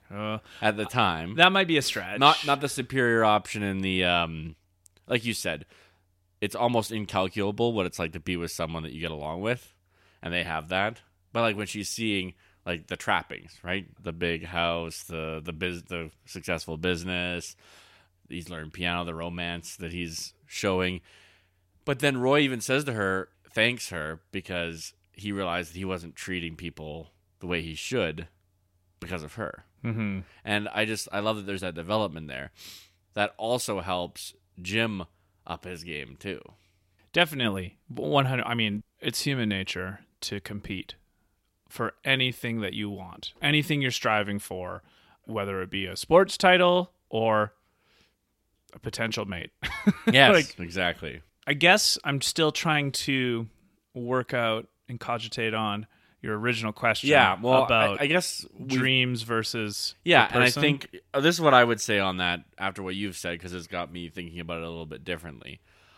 Uh, at the time, that might be a stretch. Not not the superior option in the um, like you said, it's almost incalculable what it's like to be with someone that you get along with, and they have that. But like when she's seeing like the trappings, right—the big house, the the biz- the successful business. He's learned piano, the romance that he's showing, but then Roy even says to her, "Thanks, her, because he realized that he wasn't treating people the way he should because of her." Mm-hmm. And I just, I love that there's that development there, that also helps Jim up his game too. Definitely, one hundred. I mean, it's human nature to compete for anything that you want, anything you're striving for, whether it be a sports title or. Potential mate. yes, like, exactly. I guess I'm still trying to work out and cogitate on your original question. Yeah, well, about I, I guess we, dreams versus. Yeah, a and I think oh, this is what I would say on that after what you've said because it's got me thinking about it a little bit differently.